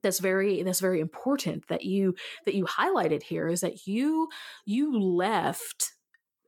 that's very, that's very important that you, that you highlighted here is that you, you left